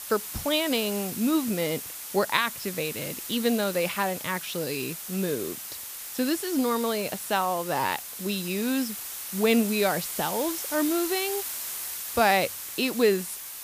for planning movement were activated even though they hadn't actually moved so this is normally a cell that we use when we ourselves are moving but it was